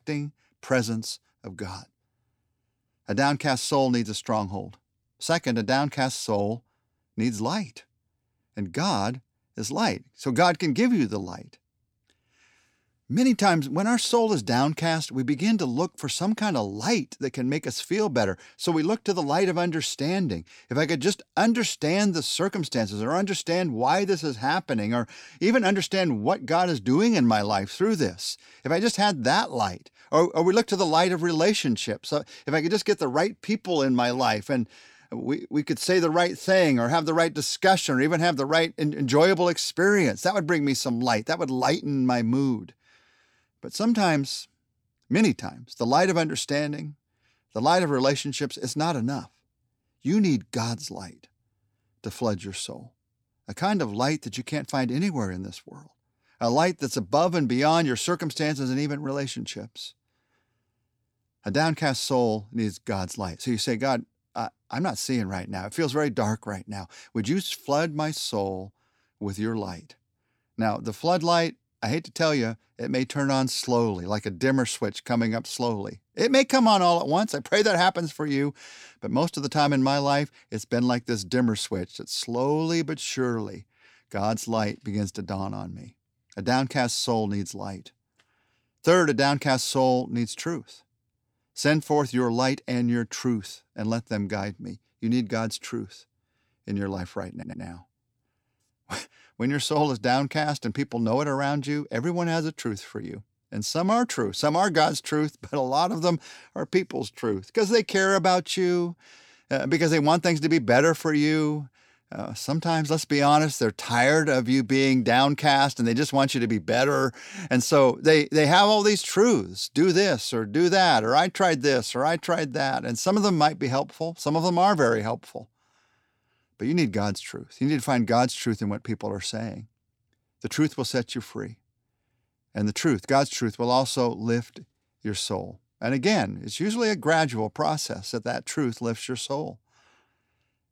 presence of God. A downcast soul needs a stronghold. Second, a downcast soul needs light, and God is light. So, God can give you the light. Many times, when our soul is downcast, we begin to look for some kind of light that can make us feel better. So we look to the light of understanding. If I could just understand the circumstances or understand why this is happening, or even understand what God is doing in my life through this, if I just had that light, or, or we look to the light of relationships, so if I could just get the right people in my life and we, we could say the right thing or have the right discussion or even have the right in- enjoyable experience, that would bring me some light. That would lighten my mood. But sometimes, many times, the light of understanding, the light of relationships, is not enough. You need God's light to flood your soul. A kind of light that you can't find anywhere in this world. A light that's above and beyond your circumstances and even relationships. A downcast soul needs God's light. So you say, God, uh, I'm not seeing right now. It feels very dark right now. Would you flood my soul with your light? Now, the floodlight. I hate to tell you, it may turn on slowly, like a dimmer switch coming up slowly. It may come on all at once. I pray that happens for you. But most of the time in my life, it's been like this dimmer switch that slowly but surely God's light begins to dawn on me. A downcast soul needs light. Third, a downcast soul needs truth. Send forth your light and your truth and let them guide me. You need God's truth in your life right now. When your soul is downcast and people know it around you, everyone has a truth for you. And some are true. Some are God's truth, but a lot of them are people's truth because they care about you, uh, because they want things to be better for you. Uh, sometimes, let's be honest, they're tired of you being downcast and they just want you to be better. And so they, they have all these truths do this or do that, or I tried this or I tried that. And some of them might be helpful, some of them are very helpful. But you need God's truth. You need to find God's truth in what people are saying. The truth will set you free. And the truth, God's truth, will also lift your soul. And again, it's usually a gradual process that that truth lifts your soul.